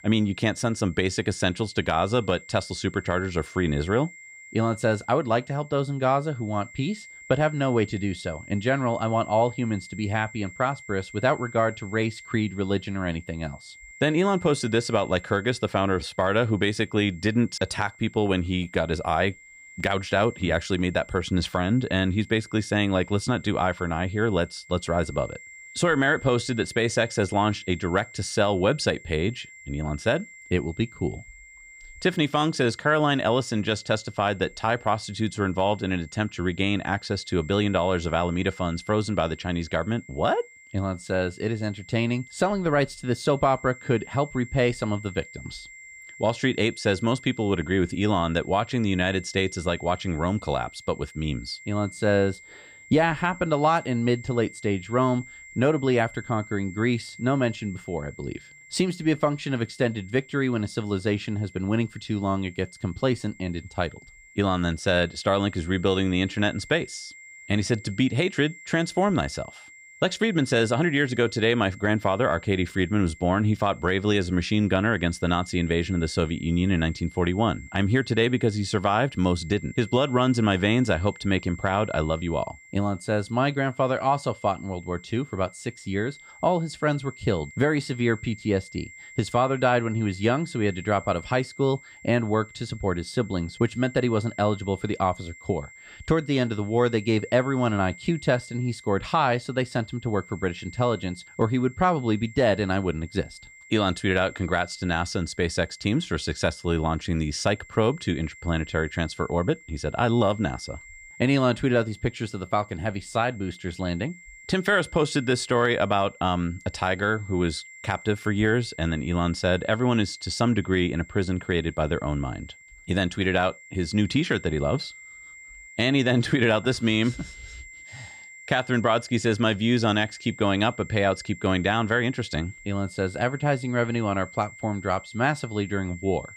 I mean, you can't send some basic essentials to Gaza, but Tesla superchargers are free in Israel. Elon says, I would like to help those in Gaza who want peace, but have no way to do so. In general, I want all humans to be happy and prosperous without regard to race, creed, religion or anything else. Then Elon posted this about Lycurgus, the founder of Sparta, who basically didn't attack people when he got his eye gouged out. He actually made that person his friend, and he's basically saying like let's not do eye for an eye here. Let's let's rise above it sawyer merritt posted that spacex has launched a direct-to-sell website page and elon said it will be cool tiffany Funk says caroline ellison just testified that thai prostitutes were involved in an attempt to regain access to a billion dollars of alameda funds frozen by the chinese government what elon says it is entertaining selling the rights to the soap opera could help repay some of the victims wall street ape says most people would agree with elon that watching the united states is like watching rome collapse but with memes elon says yeah, happened a lot in mid to late stage Rome, notably after conquering Greece, no mention before, I believe. Seems to be a function of extended victory when a civilization has been winning for too long, it gets complacent and entitled. Elon then said Starlink is rebuilding the internet in space. And he said to beat hatred, transform thyself lex friedman says 100 years ago today my grandfather arkady friedman was born he fought bravely as a machine gunner against the nazi invasion of the soviet union in 1941 i'm here today because he survived most didn't his blood runs in my veins i hope to make him proud i love you all elon says my grandfather also fought in world war ii for about six years all his friends were killed very severe ptsd his father died when he was young so he had to drop out of high school and work to support his siblings which meant that he wasn't eligible for the officer corps toward the end of the war they gave everyone an iq test and he scored high so they sent him to work for British intelligence, or he would probably be dead and I wouldn't exist. Elon tweeted out congrats to NASA and SpaceX teams for successfully launching the Psyche probe to interplanetary transfer orbit. He said, I love NASA. And Elon tweeted out these pictures of the Falcon Heavy side boosters landing. Tim Ferriss posted this story about um, a tiger who was captive for years, and then Elon said, Everyone is to some degree in a prison created by their own mind. He then tweeted out his new t shirt that he loves. And he then tweeted out this meme. Catherine Brodsky says, My views on X keep going up, but payouts keep going down. Very interesting. Elon says, advertising revenue on our platform drops massively during war.